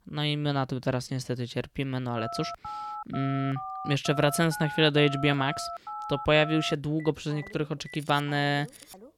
No i my na tym teraz niestety cierpimy. No ale cóż, jeszcze wracając na chwilę do HBO Max, to pojawił się długo przez niektórych oczekiwany